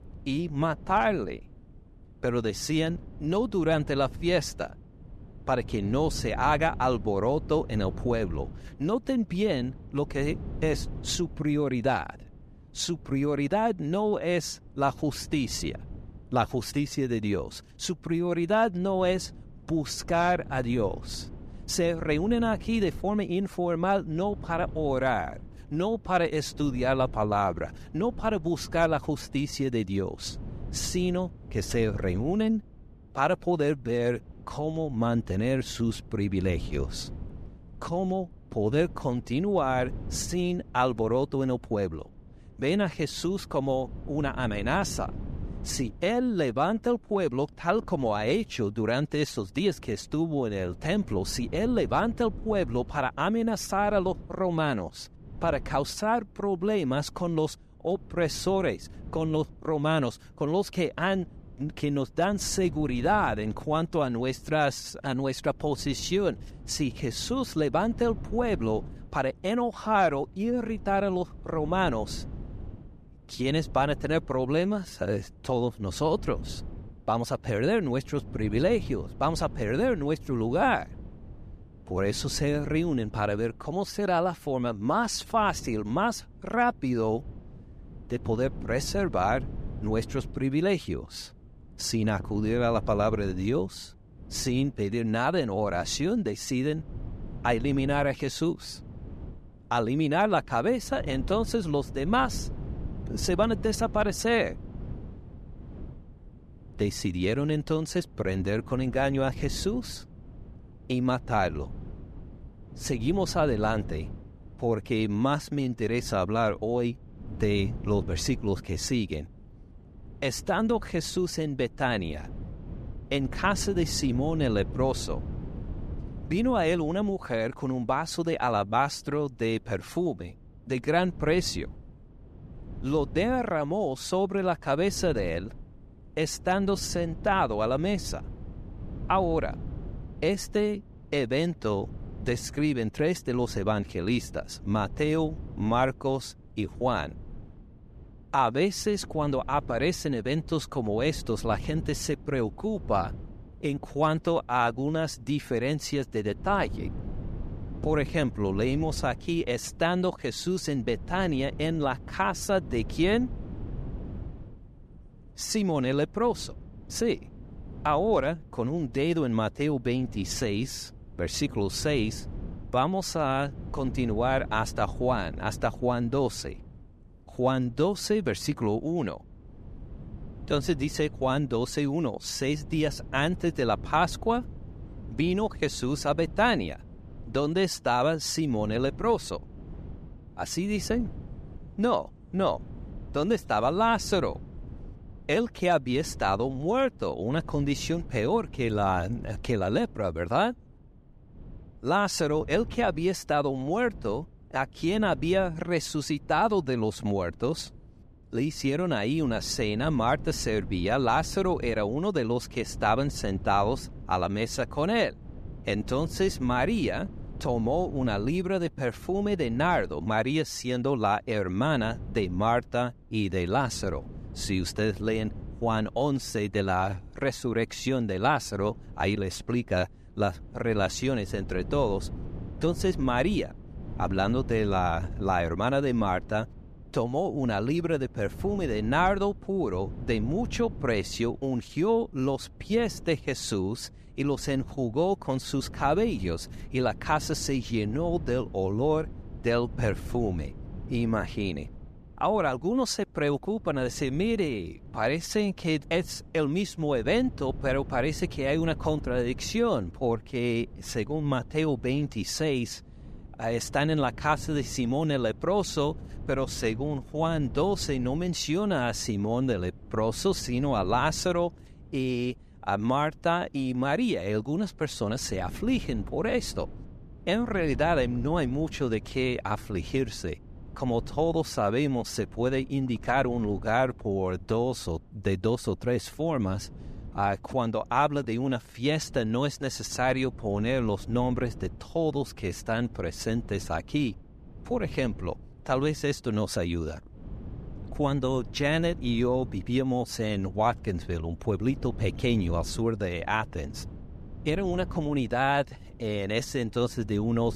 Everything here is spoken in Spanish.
y matarle pero decían no durante la fiesta, para que no se haga alboroto en el pueblo. Noten bien lo que es su prioridad. Su prioridad no es la justicia, la justicia de Dios. Su prioridad no es buscar a Dios. Se reúnen aquí de forma informal no para orar, no para estudiar la palabra, no para buscar la justicia de Dios sino que se reúnen para poder ver cómo mantener sus privilegios, cómo poder continuar sin alboroto en el pueblo. Ven a Jesús como una amenaza. Si él levanta el pueblo tal como ha hecho durante esos días que estuvo en el templo, si él levanta el pueblo para amenazar a los romanos, para causar problemas con los opresores, con los romanos, con los que, han, que nos dan seguridad en cuanto a, nuestras, a nuestra posición. Si Jesús levanta el pueblo para enojar o irritar a los romanos, ¿quiénes van a tener problemas? Eh, todos nosotros. Vamos a perder nuestros privilegios, vamos a perder nuestro lugar. Por eso se reúnen para ver cómo será la forma más fácil, más rápido, de poder preservar nuestros privilegios sin acudir a la palabra de Dios, sin pedir nada en oración deciden a eliminar a Jesús. Eliminar la cabeza entonces los demás se van a desaparecer. Decidieron entonces prender con engaño a Jesús y matarlo. Seguimos adelante, porque más me interesa hablar hoy de los versículos que siguen. Estando Jesús en Betania, en casa de Simón el leproso, vino a él una mujer con un vaso de alabastro de perfume de gran precio. Lo derramó sobre la cabeza de él, estando sentado a la mesa. Ahora, este evento describen tres de los evangelistas, Mateo, Marcos, y Juan. A veces cuando aparecen eventos como estos la gente se preocupa en cuanto a algunas diferencias de detalle. Por ejemplo, leemos aquí Estando Jesús en Betania en la casa de quién? Simón el leproso. Sí. Ahora, con un dedo en Mateo 26, versículo 6, Vamos a continuar hasta Juan, hasta Juan 12. Juan 12, versículo 1. Entonces dice Juan 12, 1. Seis días antes de la Pascua, vino Jesús a Betania, donde estaba Simón el leproso. ¿Así dicen? No, no. ¿Dónde estaba Lázaro? El que había estado muerto. Una condición peor que la, que la lepra, ¿verdad? Lázaro, el que había estado muerto, a quien había resucitado de los muertos. Le hicieron ahí una cena, Marta servía, Lázaro era uno de los que estaban sentados a la mesa con él. Entonces María tomó una libra de perfume de nardo, María siendo la hermana de Marta y de Lázaro. Si ustedes leen Juan 11 de la resurrección de Lázaro, ahí le explica, las relaciones entre todos. Entonces María, hablando de la, la hermana de Marta, tomó una libra de perfume de nardo puro de mucho precio, ungió los pies de Jesús y los enjugó con sus cabellos y la casa se llenó del olor del perfume. Imagine. Ahora, algunos se preocupan a decir mire, parece que es el mismo evento, pero parece que hay una contradicción, porque según Mateo 26, están en la casa de Simón el leproso, pero según Juan 12, no menciona a Simón el leproso, sino a Lázaro y a Marta y María. Algunas personas se afligen por esto. En realidad, no hay mucho de qué afligirse. Como todos sabemos, se puede indicar un lugar por dos o, de dos o tres formas. Uh, cuando habla de una fiesta, no es necesario poner los nombres de todos que están presentes aquí. Por ejemplo, tal vez esto nos ayuda. Cuando Janet y yo vivíamos en Watkinsville, un pueblito pequeño al sur de Athens, era una comunidad en ese entonces de unos